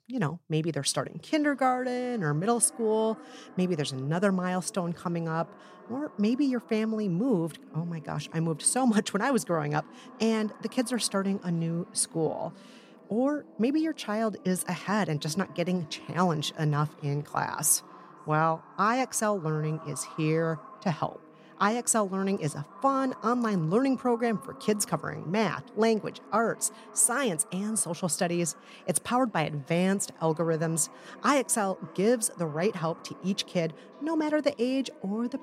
You know, maybe they're starting kindergarten or middle school. Maybe there's another milestone coming up, or maybe your family moved. Oh my gosh, I moved so much when I was growing up, and the kids are starting a new school. Or maybe your child is ahead and just not getting challenged enough in class. Well, IXL Learning is here to help. IXL Learning is a fun online learning program for kids covering math, language, arts, science, and social studies. It's powered by advanced algorithms. IXL gives the right help to each kid, no matter the age or the